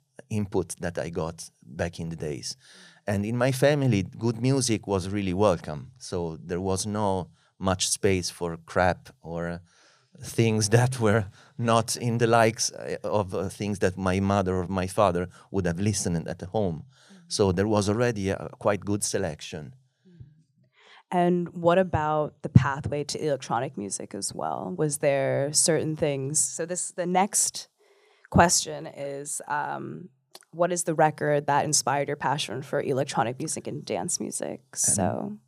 input that I got back in the days. And in my family, good music was really welcome. So there was no much space for crap or uh, things that were not in the likes of uh, things that my mother or my father would have listened at home. So there was already a, a quite good selection and what about the pathway to electronic music as well? was there certain things? so this, the next question is, um, what is the record that inspired your passion for electronic music and dance music? And so